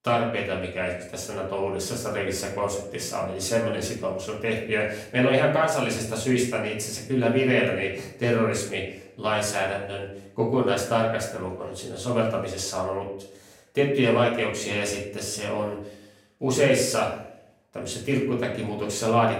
tarpeita, mikä esimerkiksi tässä NATO-uudessa strategisessa konseptissa on. Eli semmoinen sitoumus on tehty. Ja meillä on ihan kansallisesta syistä, niin itse asiassa kyllä vireillä, niin terrorismilainsäädännön kokonaistarkastelu, kun siinä soveltamisessa on ollut tiettyjä vaikeuksia ja sitten se on useissa tämmöisissä tilkkutäkimuutoksissa